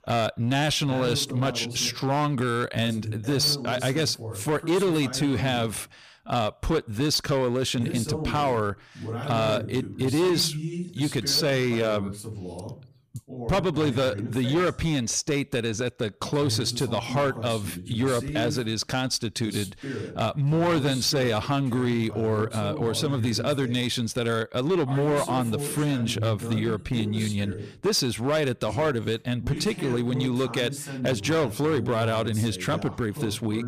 uh, nationalist, much stronger, and this I, I guess for Italy to have uh, put this coalition into power, uh, it it is you could say. Um, Probably the, the European state that is at the closest to the heart of Europe as it is constituted, uh, more than, say, a Hungary or, uh, or some of these other nations that are a little more on the fringe of the European Union. This is right at the heart of it. And particularly when you look at, as Gerald Fleury brought out in his Trumpet Brief this